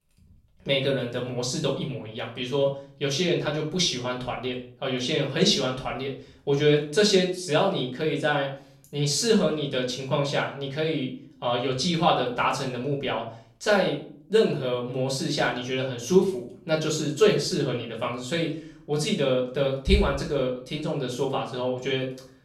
每个人的模式都一模一样。比如说，有些人他就不喜欢团练，啊，有些人很喜欢团练。我觉得这些只要你可以在你适合你的情况下，你可以呃有计划的达成你的目标，在任何模式下你觉得很舒服，那就是最适合你的方式。所以。我自己的的听完这个听众的说法之后，我觉